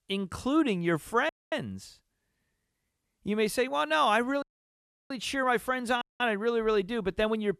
including your friends you may say well no i really cheer my friends on i really really do but then when your